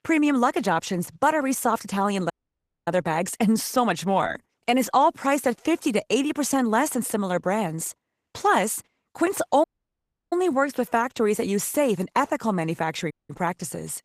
premium luggage options, buttery soft Italian leather bags, and so much more. And it's all priced at 50 to 80% less than similar brands. Plus, Quince only works with factories that use safe and ethical manufacturing practices.